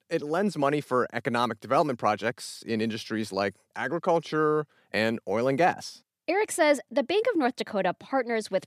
it lends money for economic development projects in industries like agriculture and oil and gas. Eric says the Bank of North Dakota partners with